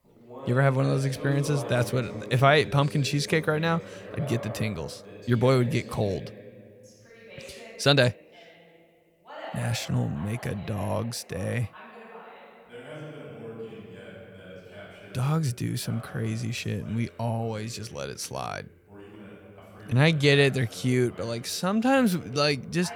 you ever have one of those experiences that's what if i ate pumpkin cheesecake right now i'd get the tingles your boy would get cold sunday national make a dogs day dogs do some crazy shit and we always just let it slide and i get it they're cute but like sometimes like just